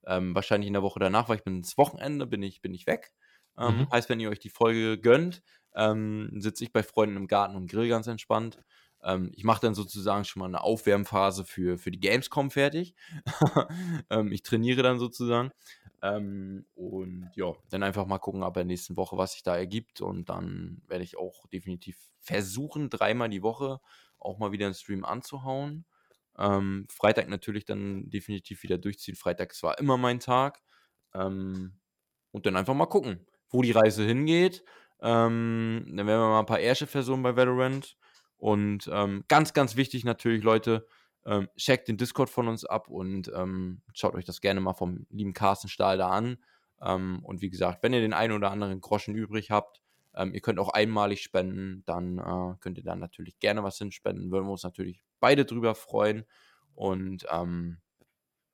wahrscheinlich in der Woche danach, weil ich bin ins Wochenende bin ich bin ich weg. Ähm, mhm. Heißt, wenn ihr euch die Folge gönnt, ähm, sitze ich bei Freunden im Garten und grill ganz entspannt. Ähm, ich mache dann sozusagen schon mal eine Aufwärmphase für, für die Gamescom fertig. ähm, ich trainiere dann sozusagen. Ähm, und ja, dann einfach mal gucken, aber in nächsten Woche, was sich da ergibt. Und dann werde ich auch definitiv versuchen, dreimal die Woche auch mal wieder einen Stream anzuhauen. Ähm, Freitag natürlich dann definitiv wieder durchziehen. Freitag war immer mein Tag. Ähm, und dann einfach mal gucken, wo die Reise hingeht. Ähm, dann werden wir mal ein paar Airship-Versionen bei Valorant. Und ähm, ganz, ganz wichtig natürlich, Leute, äh, checkt den Discord von uns ab und ähm, schaut euch das gerne mal vom lieben Carsten Stahl da an. Ähm, und wie gesagt, wenn ihr den einen oder anderen Groschen übrig habt, ähm, ihr könnt auch einmalig spenden, dann äh, könnt ihr dann natürlich gerne was hinspenden. Würden wir uns natürlich beide drüber freuen. Und ähm,